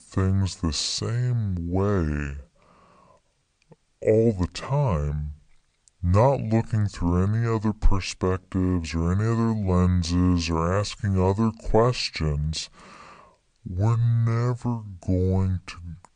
things the same way all the time, not looking through any other perspectives or any other lenses or asking other questions, we're never going to,